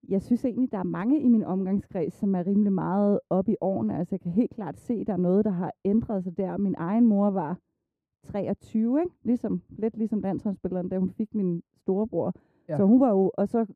jeg synes egentlig, der er mange i min omgangskreds, som er rimelig meget op i årene, altså jeg kan helt klart se, at der er noget, der har ændret sig der, min egen mor var... 23, ikke? Ligesom, lidt ligesom danshåndspilleren, da hun fik min storebror. Ja. Så hun var jo, og så